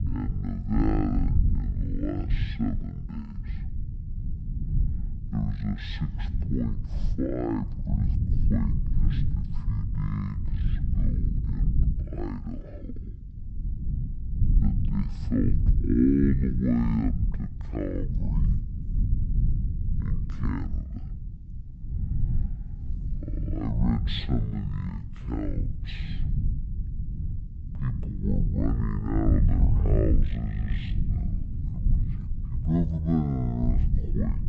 and Nevada, in the last seven days. There was a 6.5 earthquake just a few days ago in Idaho that they felt all the way up to Calgary in Canada. Uh, I read some of the accounts. People were running out of their houses. It was, if you've ever been in an